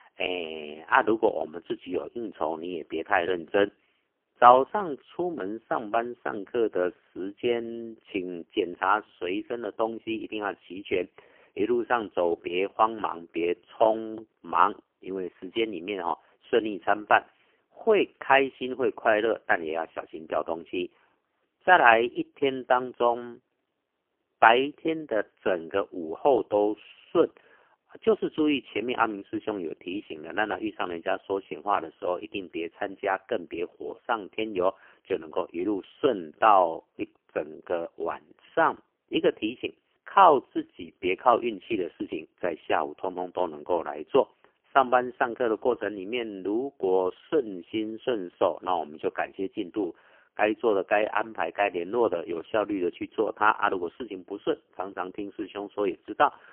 诶、哎、啊，如果我们自己有应酬，你也别太认真。早上出门上班上课的时间，请检查随身的东西一定要齐全。一路上走，别慌忙，别匆忙，因为时间里面哈、哦，顺利参半，会开心，会快乐，但也要小心掉东西。再来一天当中，白天的整个午后都顺，就是注意前面阿明师兄有提醒的，让娜遇上人家说闲话的时候，一定别参加，更别火上添油，就能够一路顺到一整个晚上。一个提醒。靠自己，别靠运气的事情，在下午通通都能够来做。上班上课的过程里面，如果顺心顺手，那我们就感些进度该；该做的、该安排、该联络的，有效率的去做它啊。如果事情不顺，常常听师兄说，也知道